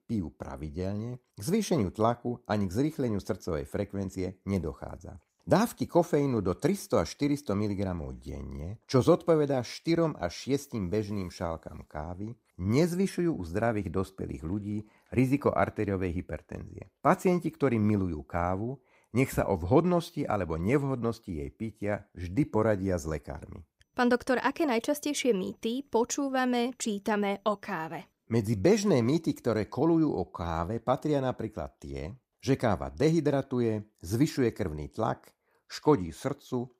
pijú pravidelne, k zvýšeniu tlaku ani k zrýchleniu srdcovej frekvencie nedochádza. Dávky kofeínu do 300 až 400 mg denne, čo zodpovedá 4 až 6 bežným šálkam kávy, nezvyšujú u zdravých dospelých ľudí riziko arteriovej hypertenzie. Pacienti, ktorí milujú kávu, nech sa o vhodnosti alebo nevhodnosti jej pitia vždy poradia s lekármi. Pán doktor, aké najčastejšie mýty počúvame, čítame o káve? Medzi bežné mýty, ktoré kolujú o káve, patria napríklad tie, že káva dehydratuje, zvyšuje krvný tlak, Škodí srdcu,